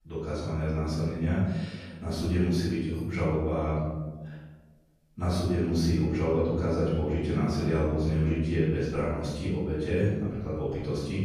dokazovania znásilnenia. Na súde musí byť obžaloba na súde musí obžalba dokázať použitie násilia alebo zneužitie bezbrannosti obete, napríklad v opitosti.